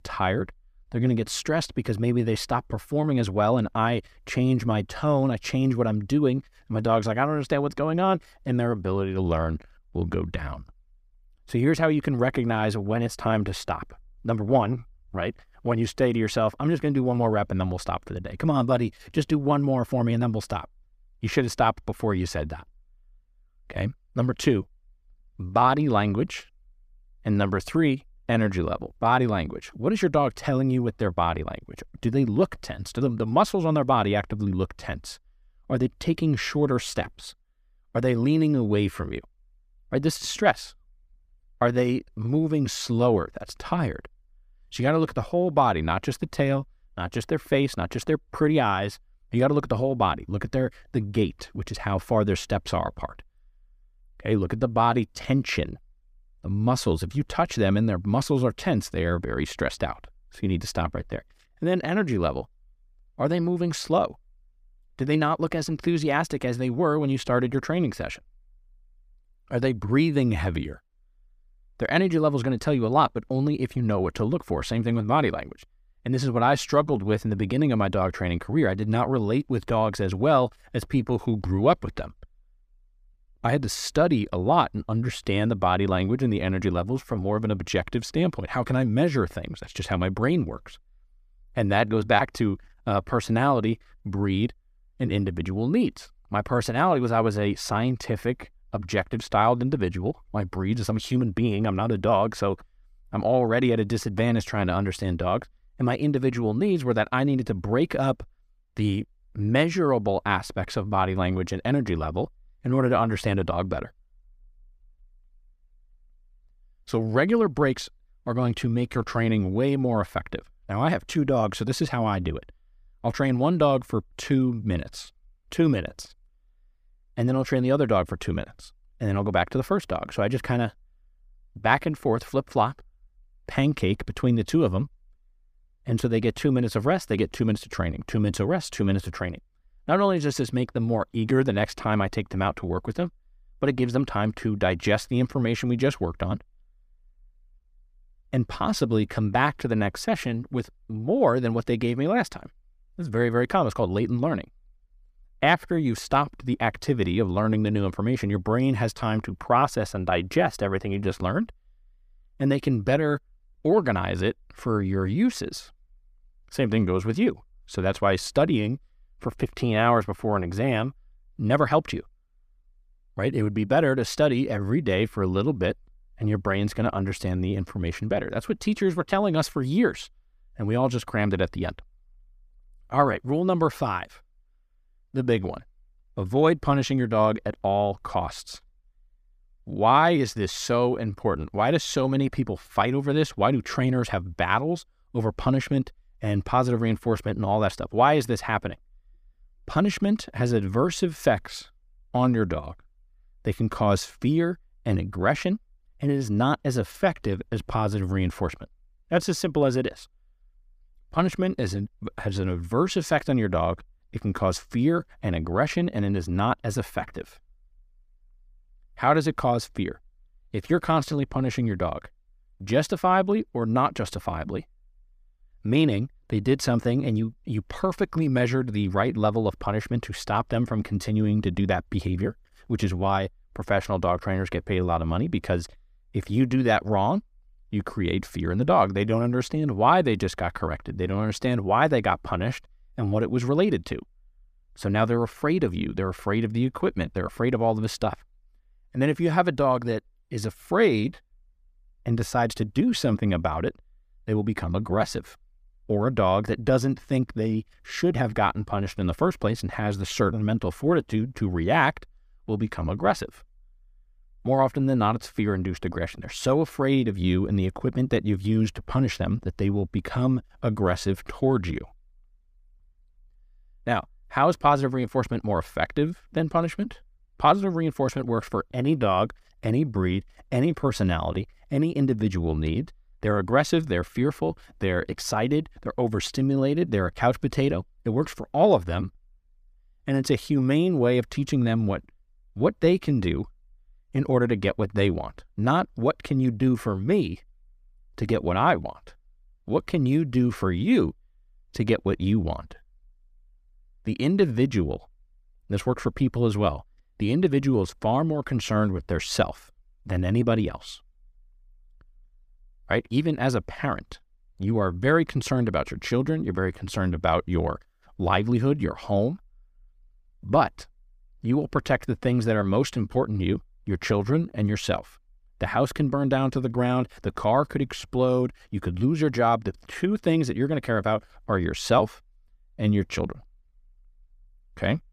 tired. They're going to get stressed because maybe they stop performing as well, and I change my tone. I change what I'm doing. And my dog's like, I don't understand what's going on, and their ability to learn will go down. So here's how you can recognize when it's time to stop. Number one, right? When you say to yourself, I'm just going to do one more rep, and then we'll stop for the day. Come on, buddy. Just do one more for me, and then we'll stop. You should have stopped before you said that. Okay. Number two, body language. And number three, Energy level, body language. What is your dog telling you with their body language? Do they look tense? Do the, the muscles on their body actively look tense? Are they taking shorter steps? Are they leaning away from you? Right, this is stress. Are they moving slower? That's tired. So you got to look at the whole body, not just the tail, not just their face, not just their pretty eyes. You got to look at the whole body. Look at their the gait, which is how far their steps are apart. Okay, look at the body tension the muscles if you touch them and their muscles are tense they are very stressed out so you need to stop right there and then energy level are they moving slow do they not look as enthusiastic as they were when you started your training session are they breathing heavier their energy level is going to tell you a lot but only if you know what to look for same thing with body language and this is what i struggled with in the beginning of my dog training career i did not relate with dogs as well as people who grew up with them i had to study a lot and understand the body language and the energy levels from more of an objective standpoint how can i measure things that's just how my brain works and that goes back to uh, personality breed and individual needs my personality was i was a scientific objective styled individual my breed is i'm a human being i'm not a dog so i'm already at a disadvantage trying to understand dogs and my individual needs were that i needed to break up the measurable aspects of body language and energy level in order to understand a dog better, so regular breaks are going to make your training way more effective. Now, I have two dogs, so this is how I do it. I'll train one dog for two minutes, two minutes. And then I'll train the other dog for two minutes. And then I'll go back to the first dog. So I just kind of back and forth, flip flop, pancake between the two of them. And so they get two minutes of rest, they get two minutes of training, two minutes of rest, two minutes of training. Not only does this make them more eager the next time I take them out to work with them, but it gives them time to digest the information we just worked on and possibly come back to the next session with more than what they gave me last time. It's very, very common. It's called latent learning. After you've stopped the activity of learning the new information, your brain has time to process and digest everything you just learned and they can better organize it for your uses. Same thing goes with you. So that's why studying for 15 hours before an exam never helped you. Right? It would be better to study every day for a little bit and your brain's going to understand the information better. That's what teachers were telling us for years and we all just crammed it at the end. All right, rule number 5. The big one. Avoid punishing your dog at all costs. Why is this so important? Why do so many people fight over this? Why do trainers have battles over punishment and positive reinforcement and all that stuff? Why is this happening? Punishment has adverse effects on your dog. They can cause fear and aggression, and it is not as effective as positive reinforcement. That's as simple as it is. Punishment is an, has an adverse effect on your dog. It can cause fear and aggression, and it is not as effective. How does it cause fear? If you're constantly punishing your dog, justifiably or not justifiably, meaning, they did something, and you, you perfectly measured the right level of punishment to stop them from continuing to do that behavior, which is why professional dog trainers get paid a lot of money. Because if you do that wrong, you create fear in the dog. They don't understand why they just got corrected, they don't understand why they got punished and what it was related to. So now they're afraid of you, they're afraid of the equipment, they're afraid of all of this stuff. And then if you have a dog that is afraid and decides to do something about it, they will become aggressive or a dog that doesn't think they should have gotten punished in the first place and has the certain mental fortitude to react will become aggressive more often than not it's fear induced aggression they're so afraid of you and the equipment that you've used to punish them that they will become aggressive towards you now how is positive reinforcement more effective than punishment positive reinforcement works for any dog any breed any personality any individual need they're aggressive, they're fearful, they're excited, they're overstimulated, they're a couch potato. It works for all of them. And it's a humane way of teaching them what, what they can do in order to get what they want. Not what can you do for me to get what I want? What can you do for you to get what you want? The individual, and this works for people as well, the individual is far more concerned with their self than anybody else right even as a parent you are very concerned about your children you're very concerned about your livelihood your home but you will protect the things that are most important to you your children and yourself the house can burn down to the ground the car could explode you could lose your job the two things that you're going to care about are yourself and your children okay